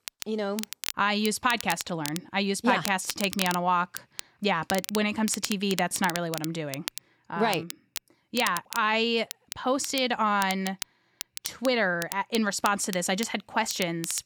you know. I use podcasts to learn. I use podcasts yeah. to take me on a walk. Yeah, but when it comes to TV, that's not really what I'm doing. Um, right. Yeah, I posted on Twitter at, in response to this. I just had questions